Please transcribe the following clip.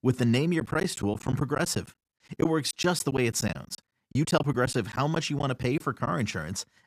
with the Name Your Price tool from Progressive. It works just the way it sounds. You tell Progressive how much you want to pay for car insurance,